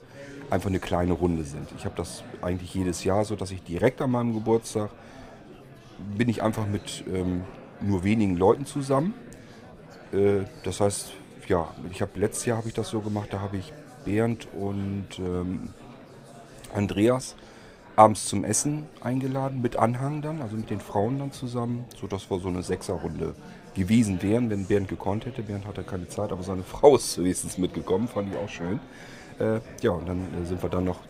einfach eine kleine Runde sind. Ich habe das eigentlich jedes Jahr so, dass ich direkt an meinem Geburtstag, bin ich einfach mit ähm, nur wenigen Leuten zusammen. Äh, das heißt, ja, ich habe letztes Jahr, habe ich das so gemacht, da habe ich Bernd und... Ähm, Andreas abends zum Essen eingeladen mit Anhang dann also mit den Frauen dann zusammen so wir so eine Sechserrunde gewesen wären wenn Bernd gekonnt hätte Bernd hatte keine Zeit aber seine Frau ist wenigstens mitgekommen fand ich auch schön äh, ja und dann äh, sind wir dann noch